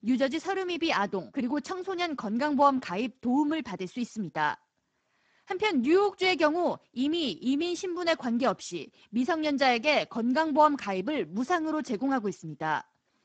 뉴저지 서류미비 아동 그리고 청소년 건강보험 가입 도움을 받을 수 있습니다. 한편 뉴욕주의 경우 이미 이민 신분에 관계없이 미성년자에게 건강보험 가입을 무상으로 제공하고 있습니다.